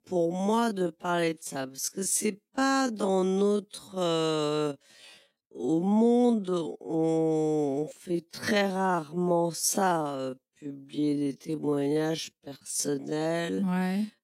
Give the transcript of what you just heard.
pour moi de parler de ça, parce que c'est pas dans notre, euh, au monde, on fait très rarement ça, euh, publier des témoignages personnels ouais.